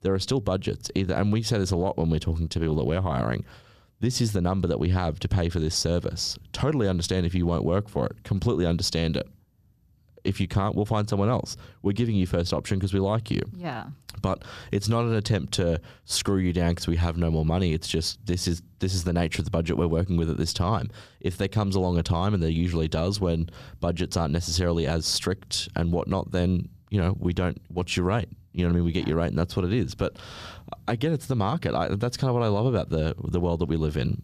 there are still budgets either and we say this a lot when we're talking to people that we're hiring this is the number that we have to pay for this service totally understand if you won't work for it completely understand it if you can't we'll find someone else we're giving you first option because we like you yeah but it's not an attempt to screw you down because we have no more money. It's just this is this is the nature of the budget we're working with at this time. If there comes along a longer time and there usually does when budgets aren't necessarily as strict and whatnot, then you know we don't watch your rate. You know what, right. what I mean? We get your rate and that's what it is. But I get it's the market. I, that's kind of what I love about the, the world that we live in.